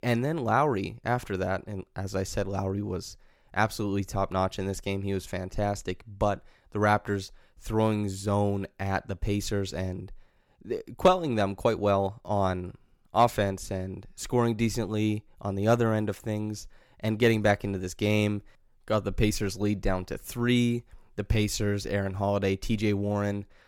and then Lowry after that and as i said Lowry was absolutely top notch in this game he was fantastic but the raptors throwing zone at the pacers and quelling them quite well on offense and scoring decently on the other end of things and getting back into this game got the pacers lead down to 3 the pacers Aaron Holiday TJ Warren